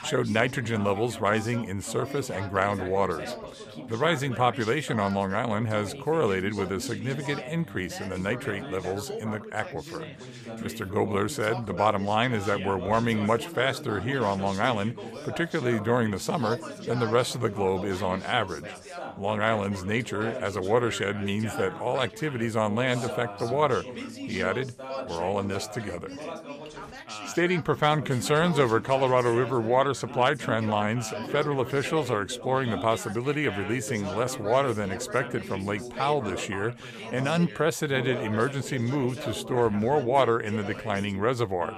showed nitrogen levels rising in surface and ground waters the rising population on Long Island has correlated with a significant increase in the nitrate levels in the aquifer, Mr. Gobler said. The bottom line is that we're warming much faster here on Long Island, particularly during the summer, than the rest of the globe is on average. Long Island's nature as a watershed means that all activities on land affect the water, he added. We're all in this together. Stating profound concerns over Colorado River water supply trend lines, federal officials are exploring the possibility of releasing less water than expected from Lake Powell this year, an unprecedented emergency move to store more water in the declining reservoir.